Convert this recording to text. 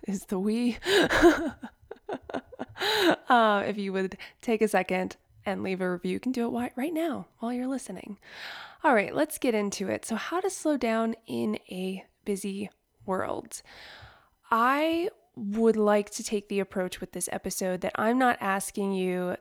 is the we uh, if you would take a second. And leave a review, you can do it right now while you're listening. All right, let's get into it. So, how to slow down in a busy world. I would like to take the approach with this episode that I'm not asking you